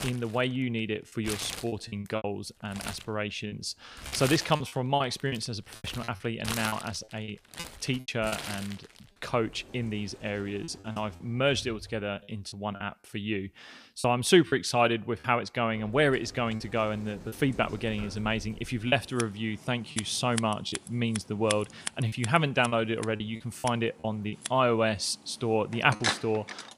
in the way you need it for your sporting goals and aspirations. So, this comes from my experience as a professional athlete and now as a teacher and coach in these areas and i've merged it all together into one app for you so i'm super excited with how it's going and where it is going to go and the, the feedback we're getting is amazing if you've left a review thank you so much it means the world and if you haven't downloaded it already you can find it on the ios store the apple store